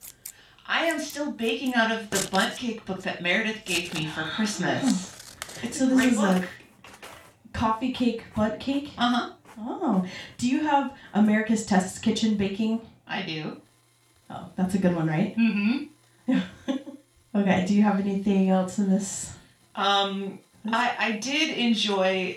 I am still baking out of the bunt cake book that Meredith gave me for Christmas. Oh, wow. So this is book. a coffee cake bunt cake. Uh-huh. Oh, do you have America's Test Kitchen baking? I do oh that's a good one right mm-hmm yeah okay do you have anything else in this um this? i i did enjoy